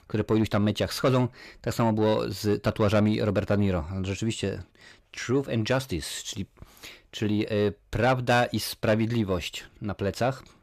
które po iluś tam myciach schodzą, tak samo było z tatuażami Roberta Niro. Rzeczywiście Truth and Justice, czyli, czyli yy, prawda i sprawiedliwość na plecach.